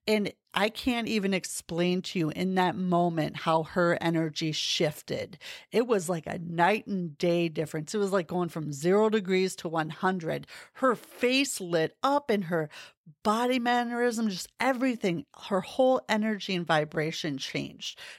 And i can't even explain to you in that moment how her energy shifted it was like a night and day difference it was like going from zero degrees to 100 her face lit up and her body mannerism just everything her whole energy and vibration changed